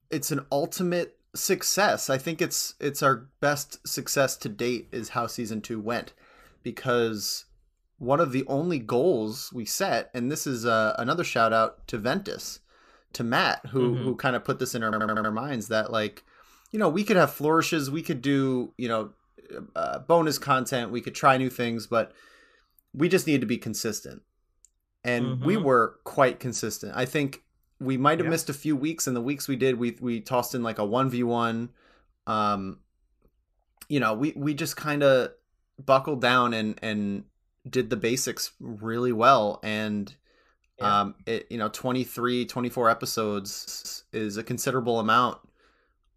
it's an ultimate success i think it's it's our best success to date is how season two went because one of the only goals we set and this is uh, another shout out to ventus to matt who, mm-hmm. who kind of put this in our minds that like you know we could have flourishes we could do you know uh, bonus content we could try new things but we just need to be consistent and mm-hmm. we were quite consistent i think we might have yeah. missed a few weeks and the weeks we did we we tossed in like a 1v1 um you know we we just kind of buckled down and and did the basics really well and yeah. um, it you know 23 24 episodes is a considerable amount